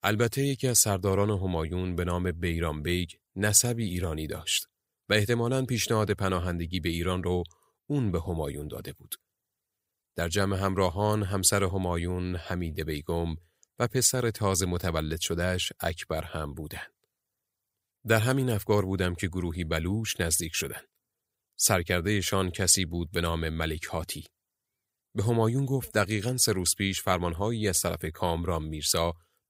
البته یکی از سرداران همایون به نام بیران بیگ نسبی ایرانی داشت و احتمالا پیشنهاد پناهندگی به ایران رو اون به همایون داده بود. در جمع همراهان همسر همایون حمید بیگم و پسر تازه متولد شدهش اکبر هم بودند. در همین افکار بودم که گروهی بلوش نزدیک شدند. سرکرده کسی بود به نام ملک هاتی. به همایون گفت دقیقا سه روز پیش فرمانهایی از طرف کامران میرزا